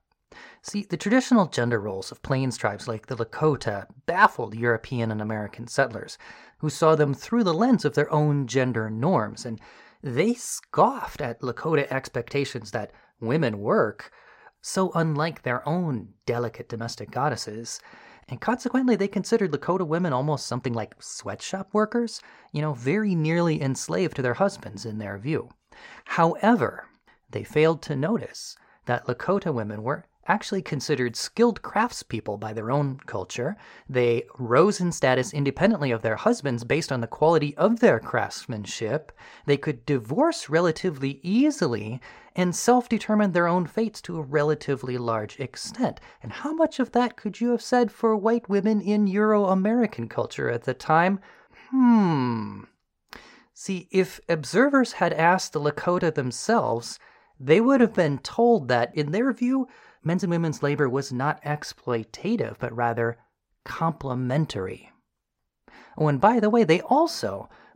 see the traditional gender roles of plains tribes like the lakota baffled european and american settlers who saw them through the lens of their own gender norms and they scoffed at lakota expectations that women work so unlike their own delicate domestic goddesses. And consequently, they considered Lakota women almost something like sweatshop workers, you know, very nearly enslaved to their husbands, in their view. However, they failed to notice that Lakota women were. Actually, considered skilled craftspeople by their own culture. They rose in status independently of their husbands based on the quality of their craftsmanship. They could divorce relatively easily and self determine their own fates to a relatively large extent. And how much of that could you have said for white women in Euro American culture at the time? Hmm. See, if observers had asked the Lakota themselves, they would have been told that, in their view, men's and women's labor was not exploitative but rather complementary oh, and by the way they also